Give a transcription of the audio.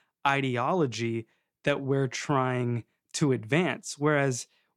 Ideology that we're trying to advance. Whereas